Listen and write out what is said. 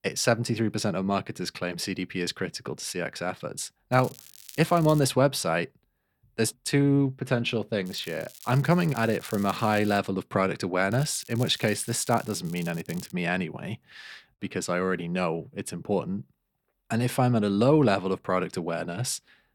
percent of marketers claim CDP is critical to CX efforts. Now, if I'm on this website there's two potential things here I'm coming at it from a high level of product awareness in which case this stat doesn't mean anything to me anyway because I already know it's important and if I'm at a low level of product awareness